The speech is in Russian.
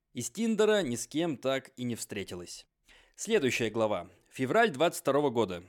Из Тиндера ни с кем так и не встретилась. Следующая глава. Февраль 22 года.